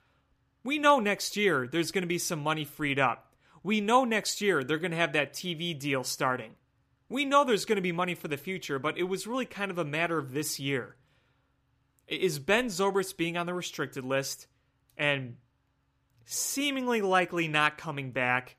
We know next year there's going to be some money freed up. We know next year they're going to have that TV deal starting. We know there's going to be money for the future, but it was really kind of a matter of this year. Is Ben Zobrist being on the restricted list and seemingly likely not coming back